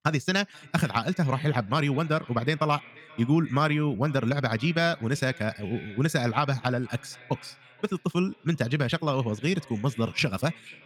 هذه السنه اخذ عائلته وراح يلعب ماريو وندر وبعدين طلع يقول ماريو وندر لعبه عجيبه ونسى ك... ونسى العابه على الاكس بوكس مثل الطفل من تعجبه شغله وهو صغير تكون مصدر شغفه